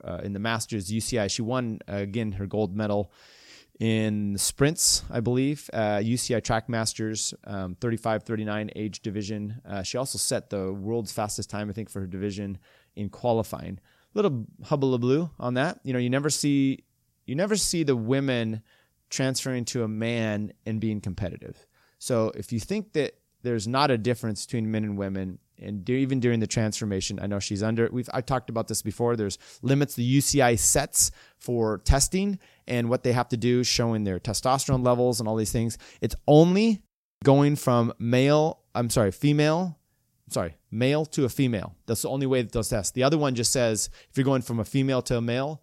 uh, in the masters UCI. She won again her gold medal in the sprints i believe uh, uci track masters um, 35 39 age division uh, she also set the world's fastest time i think for her division in qualifying a little hubble blue on that you know you never see you never see the women transferring to a man and being competitive so if you think that there's not a difference between men and women and even during the transformation, I know she's under. We've I've talked about this before. There's limits the UCI sets for testing, and what they have to do, showing their testosterone levels and all these things. It's only going from male. I'm sorry, female. Sorry, male to a female. That's the only way that those test. The other one just says if you're going from a female to a male,